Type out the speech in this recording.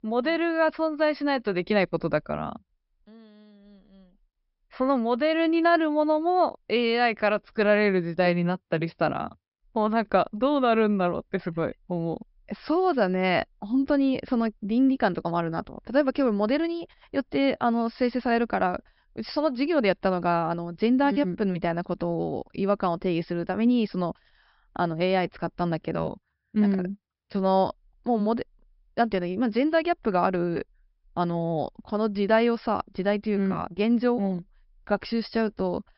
モデルが存在しないとできないことだからうんそのモデルになるものも AI から作られる時代になったりしたらもうなんかどうなるんだろうってすごい思うそうだね本当にその倫理観とかもあるなと例えば今日モデルによってあの生成されるからその授業でやったのがあのジェンダーギャップみたいなことを違和感を定義するために、うんうん、その,あの AI 使ったんだけど、うん、なんかそのもうモデルていうの今ジェンダーギャップがあるあのこの時代をさ時代というか現状を学習しちゃうと